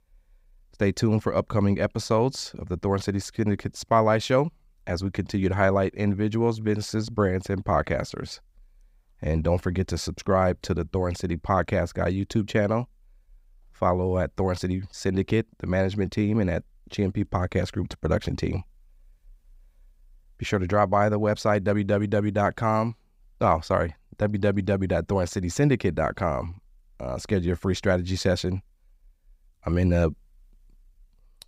Stay tuned for upcoming episodes of the Thorn City Syndicate Spotlight Show as we continue to highlight individuals, businesses, brands, and podcasters. And don't forget to subscribe to the Thorn City Podcast Guy YouTube channel follow at thorn city syndicate the management team and at gmp podcast group the production team be sure to drop by the website www.com oh sorry www.thorncitysyndicate.com uh, schedule a free strategy session i'm in the